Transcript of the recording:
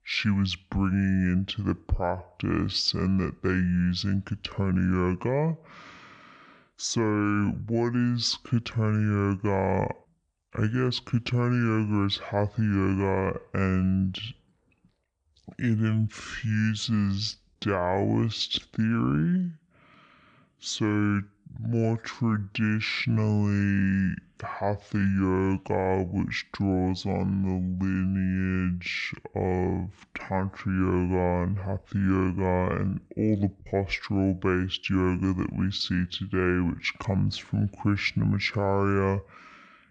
she was bringing into the practice and that they use in Katona Yoga. So what is Katona Yoga? I guess Katona Yoga is Hatha Yoga and it infuses Taoist theory. So more traditionally, Hatha Yoga, which draws on the lineage of Tantra Yoga and Hatha Yoga and all the postural-based yoga that we see today, which comes from Krishnamacharya,